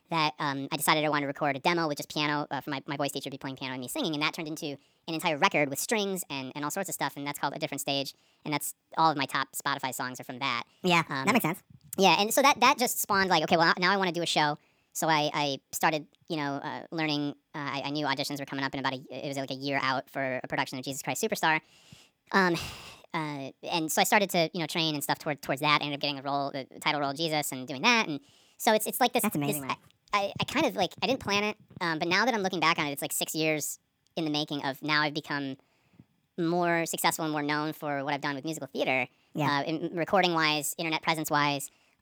that um, I decided I wanted to record a demo with just piano. Uh, for my my voice teacher to be playing piano and me singing, and that turned into an entire record with strings and and all sorts of stuff and that's called a different stage and that's all of my top spotify songs are from that yeah um, that makes sense yeah and so that that just spawned like okay well now i want to do a show so i i started you know uh, learning uh, I, I knew auditions were coming up in about a it was like a year out for a production of jesus christ superstar um uh, and so i started to you know train and stuff towards towards that i ended up getting the role the title role of jesus and doing that and so it's it's like this that's amazing this, I, I kind of like i didn't plan it um, but now that i'm looking back on it it's like six years in the making of now i've become more successful and more known for what i've done with musical theater yeah. uh, in recording wise internet presence wise